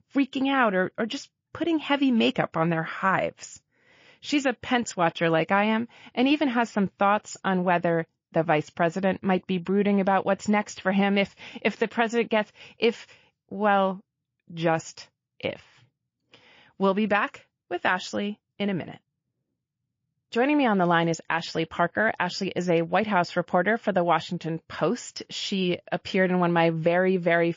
freaking out or, or just putting heavy makeup on their hives. She's a Pence watcher like I am and even has some thoughts on whether the vice president might be brooding about what's next for him if if the president gets if well, just if we'll be back with Ashley in a minute. Joining me on the line is Ashley Parker. Ashley is a White House reporter for the Washington Post. She appeared in one of my very, very